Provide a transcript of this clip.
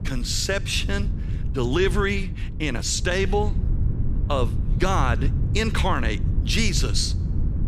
conception, delivery in a stable of God incarnate. Jesus,